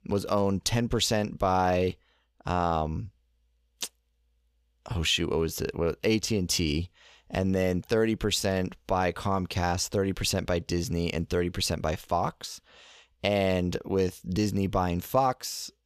was owned ten percent by, um, oh shoot, what was it? Well, AT and T, and then thirty percent by Comcast, thirty percent by Disney, and thirty percent by Fox. And with Disney buying Fox,